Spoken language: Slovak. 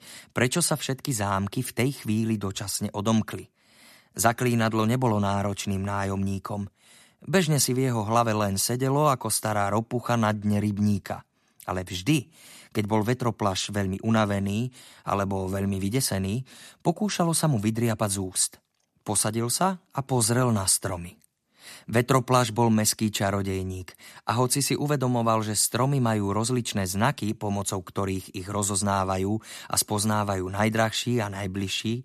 prečo sa všetky zámky v tej chvíli dočasne odomkli. Zaklínadlo nebolo náročným nájomníkom. Bežne si v jeho hlave len sedelo ako stará ropucha na dne rybníka. Ale vždy, keď bol vetroplaš veľmi unavený alebo veľmi vydesený, pokúšalo sa mu vydriapať z úst. Posadil sa a pozrel na stromy. Vetropláš bol meský čarodejník a hoci si uvedomoval, že stromy majú rozličné znaky, pomocou ktorých ich rozoznávajú a spoznávajú najdrahší a najbližší,